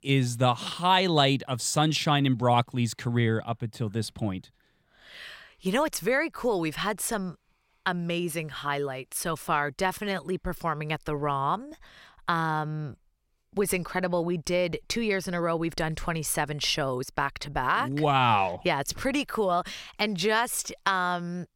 is the highlight of sunshine and broccoli's career up until this point you know it's very cool we've had some amazing highlights so far definitely performing at the rom um was incredible we did two years in a row we've done 27 shows back to back wow yeah it's pretty cool and just um